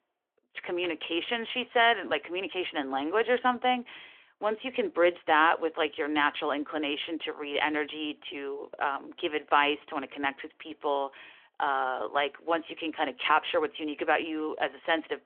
communication, she said, and like communication and language or something. Once you can bridge that with like your natural inclination to read energy, to um, give advice, to want to connect with people. Uh, like once you can kind of capture what's unique about you as a sensitive